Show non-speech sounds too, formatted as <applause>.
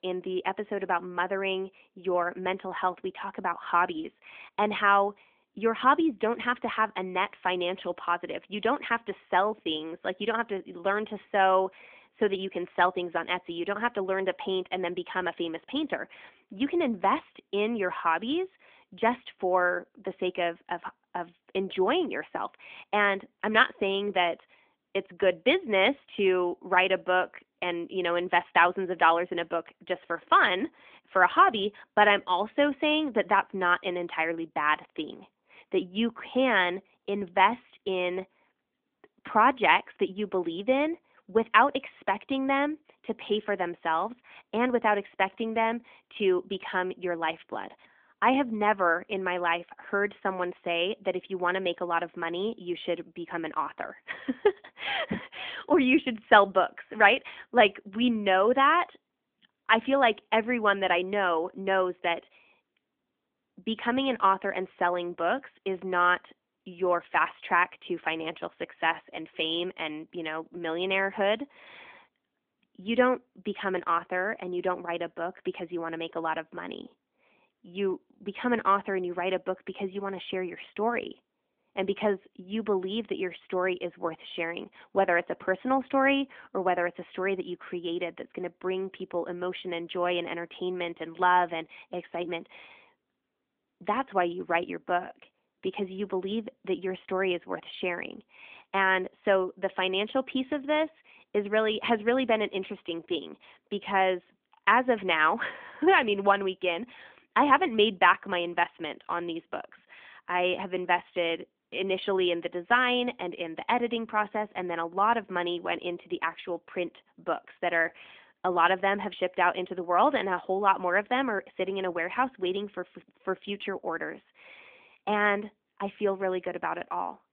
in the episode about mothering your mental health, we talk about hobbies and how your hobbies don't have to have a net financial positive. You don't have to sell things. Like you don't have to learn to sew so that you can sell things on Etsy. You don't have to learn to paint and then become a famous painter. You can invest in your hobbies just for the sake of of, of enjoying yourself. And I'm not saying that it's good business to write a book and, you know, invest thousands of dollars in a book just for fun, for a hobby, but I'm also saying that that's not an entirely bad thing. That you can invest in projects that you believe in without expecting them to pay for themselves and without expecting them to become your lifeblood. I have never in my life heard someone say that if you want to make a lot of money, you should become an author. <laughs> or you should sell books, right? Like we know that I feel like everyone that I know knows that becoming an author and selling books is not your fast track to financial success and fame and, you know, millionairehood. You don't become an author and you don't write a book because you want to make a lot of money. You become an author and you write a book because you want to share your story and because you believe that your story is worth sharing whether it's a personal story or whether it's a story that you created that's going to bring people emotion and joy and entertainment and love and excitement that's why you write your book because you believe that your story is worth sharing and so the financial piece of this is really has really been an interesting thing because as of now <laughs> I mean one week in I haven't made back my investment on these books I have invested initially in the design and in the editing process and then a lot of money went into the actual print books that are a lot of them have shipped out into the world and a whole lot more of them are sitting in a warehouse waiting for for, for future orders and i feel really good about it all